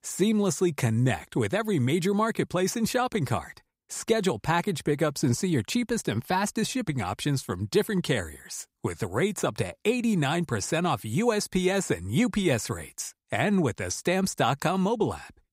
seamlessly connect with every major marketplace and shopping cart. Schedule package pickups and see your cheapest and fastest shipping options from different carriers. With rates up to 89% off USPS and UPS rates. And with the Stamps.com mobile app,